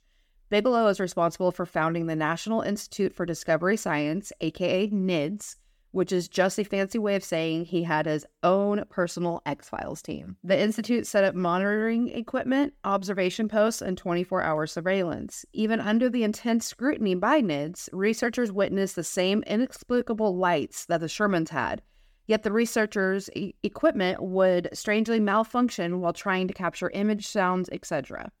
Bigelow is responsible for founding the National Institute for Discovery Science, aka NIDS. Which is just a fancy way of saying he had his own personal X Files team. The Institute set up monitoring equipment, observation posts, and 24 hour surveillance. Even under the intense scrutiny by NIDS, researchers witnessed the same inexplicable lights that the Shermans had yet the researchers' e- equipment would strangely malfunction while trying to capture image sounds etc